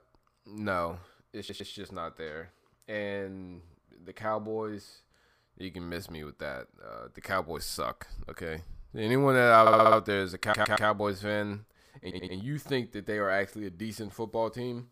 no, it's just not there. And the Cowboys, you can miss me with that. Uh, the Cowboys suck, okay? Anyone out there is a Cowboys fan and you think that they are actually a decent football team,